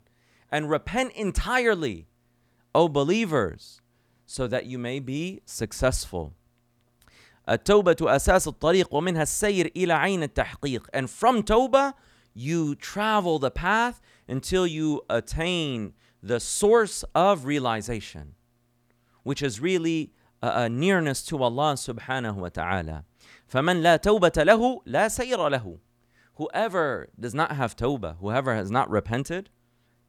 repent entirely, O believers, so that you may be successful. And from Toba, you travel the path until you attain the source of realization, which is really a, a nearness to Allah Subhanahu wa Taala. Whoever does not have Tawbah, whoever has not repented,